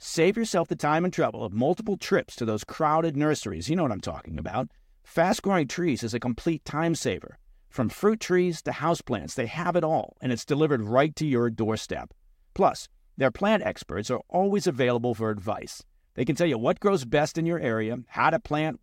Save yourself the time and trouble of multiple trips to those crowded nurseries. You know what I'm talking about. Fast Growing Trees is a complete time saver. From fruit trees to houseplants, they have it all, and it's delivered right to your doorstep. Plus, their plant experts are always available for advice. They can tell you what grows best in your area, how to plant,